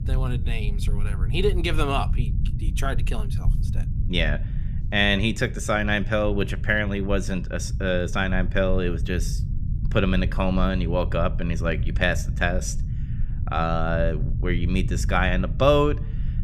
they wanted names or whatever and he didn't give them up he he tried to kill himself instead Yeah and he took the cyanide pill, which apparently wasn't a, a cyanide pill. It was just put him in a coma and he woke up and he's like, You passed the test. Uh, where you meet this guy on the boat